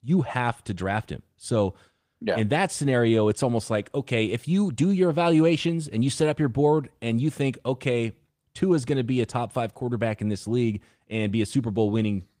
you have to draft him. So, In that scenario, it's almost like okay, if you do your evaluations and you set up your board and you think, Okay, two is gonna be a top five quarterback in this league and be a Super Bowl winning